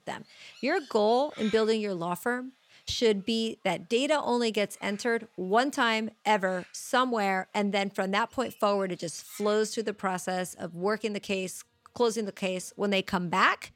them. Your goal in building your law firm should be that data only gets entered one time ever somewhere. And then from that point forward, it just flows through the process of working the case, closing the case. When they come back,